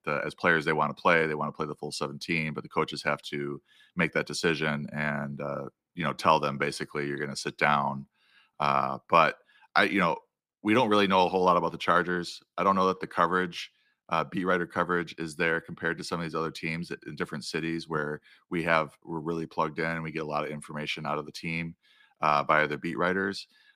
as players they want to play, they want to play the full 17, but the coaches have to make that decision and, uh, you know, tell them basically you're going to sit down. Uh, But I, you know, we don't really know a whole lot about the Chargers. I don't know that the coverage, uh, beat writer coverage, is there compared to some of these other teams in different cities where we have, we're really plugged in and we get a lot of information out of the team uh, by other beat writers.